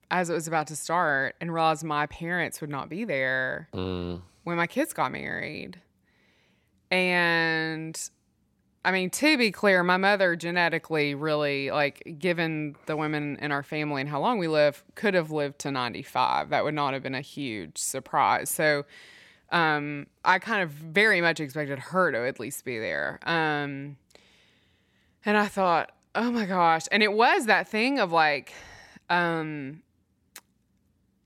as it was about to start and realized my parents would not be there mm. when my kids got married. And I mean, to be clear, my mother genetically really, like, given the women in our family and how long we live, could have lived to 95. That would not have been a huge surprise. So um, I kind of very much expected her to at least be there. Um and I thought, oh my gosh. And it was that thing of like um